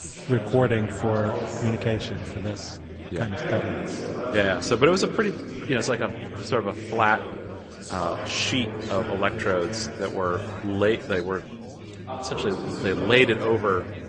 recording for communication for this yeah. kind of study. Yeah. So, but it was a pretty, you know, it's like a sort of a flat uh, sheet of electrodes that were late. They were. Essentially, they laid it over